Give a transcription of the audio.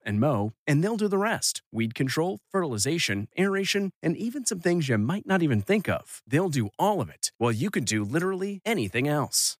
and mow, and they'll do the rest: weed control, fertilization, aeration, and even some things you might not even think of. They'll do all of it, while well, you can do literally anything else.